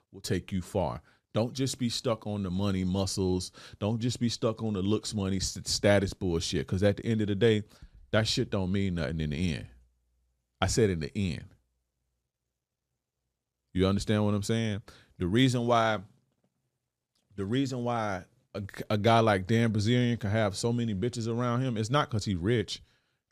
will take you far. Don't just be stuck on the money muscles. Don't just be stuck on the looks, money, status bullshit. Because at the end of the day, that shit don't mean nothing in the end. I said in the end. You understand what I'm saying? The reason why the reason why a, a guy like Dan Brazilian can have so many bitches around him. is not because he's rich.